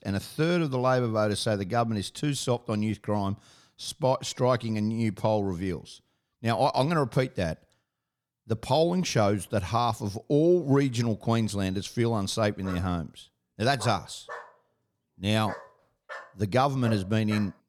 and a third of the Labor voters say the government is too soft on youth crime, spot striking a new poll reveals. Now, I'm going to repeat that. The polling shows that half of all regional Queenslanders feel unsafe in their homes. Now, that's us. Now, the government has been in,